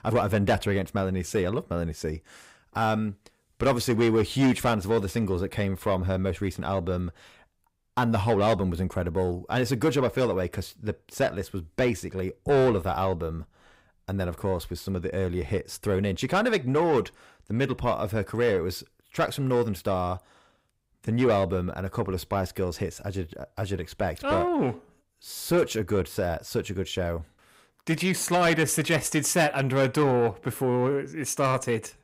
got a vendetta against Melanie C. I love Melanie C. Um, but obviously, we were huge fans of all the singles that came from her most recent album and the whole album was incredible and it's a good job i feel that way because the set list was basically all of that album and then of course with some of the earlier hits thrown in she kind of ignored the middle part of her career it was tracks from northern star the new album and a couple of spice girls hits as, you, as you'd expect but oh such a good set such a good show did you slide a suggested set under a door before it started